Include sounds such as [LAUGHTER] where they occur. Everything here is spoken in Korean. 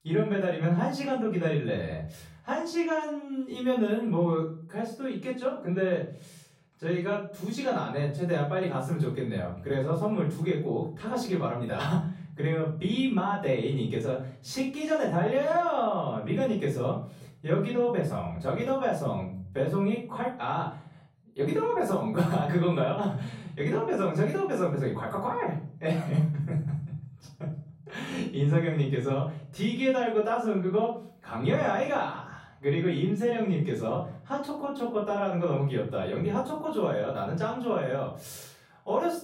이런 배달이면 1 시간도 기다릴래. 1 시간이면은 뭐, 갈 수도 있겠죠? 근데, 저희가 두 시간 안에 최대한 빨리 갔으면 좋겠네요. 그래서 선물 두개꼭 타가시길 바랍니다. [LAUGHS] 그리고 be my day 님께서, 씻기 전에 달려요! 미가 님께서, 여기도 배송, 저기도 배송, 배송이 콸, 아, 여기도 배송, 아, 그건가요? [LAUGHS] 여기도 배송, 저기도 배송, 배송이 콸콸콸! [LAUGHS] [LAUGHS] [LAUGHS] 인석이 님께서 디게 달고 따스운 그거, 강요의 아이가! 그리고 임세령님께서, 하초코 초코 따라 하는 거 너무 귀엽다. 영디 하초코 좋아해요. 나는 짱 좋아해요. 어렸을